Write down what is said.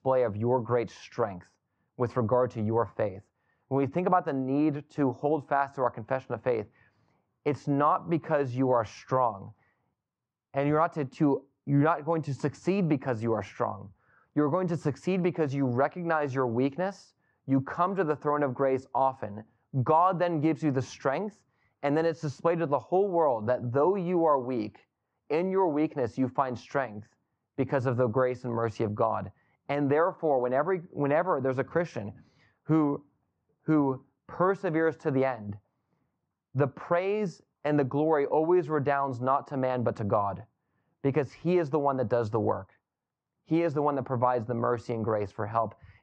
of your great strength with regard to your faith. When we think about the need to hold fast to our confession of faith, it's not because you are strong and you're not, to, to, you're not going to succeed because you are strong. You're going to succeed because you recognize your weakness. You come to the throne of grace often. God then gives you the strength, and then it's displayed to the whole world that though you are weak, in your weakness you find strength because of the grace and mercy of God. And therefore, whenever, whenever there's a Christian who, who perseveres to the end, the praise and the glory always redounds not to man but to God because he is the one that does the work. He is the one that provides the mercy and grace for help